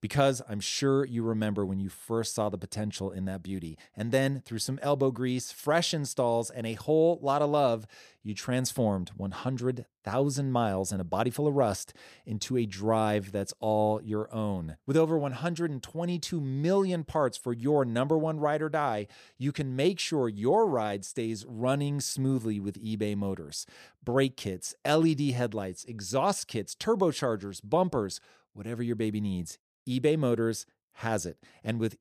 because i'm sure you remember when you first saw the potential in that beauty and then through some elbow grease fresh installs and a whole lot of love you transformed 100 thousand miles and a body full of rust into a drive that's all your own. With over 122 million parts for your number one ride or die, you can make sure your ride stays running smoothly with eBay motors. Brake kits, LED headlights, exhaust kits, turbochargers, bumpers, whatever your baby needs, eBay motors, has it. And with